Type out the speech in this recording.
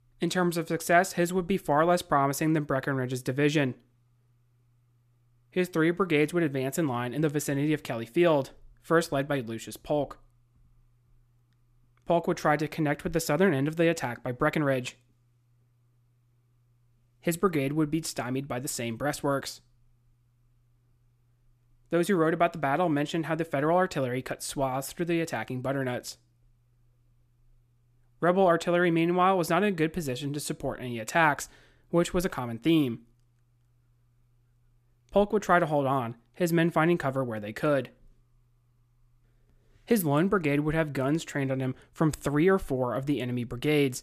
in terms of success his would be far less promising than breckinridge's division his three brigades would advance in line in the vicinity of kelly field first led by lucius polk polk would try to connect with the southern end of the attack by breckinridge. His brigade would be stymied by the same breastworks. Those who wrote about the battle mentioned how the Federal artillery cut swaths through the attacking butternuts. Rebel artillery, meanwhile, was not in a good position to support any attacks, which was a common theme. Polk would try to hold on, his men finding cover where they could. His lone brigade would have guns trained on him from three or four of the enemy brigades,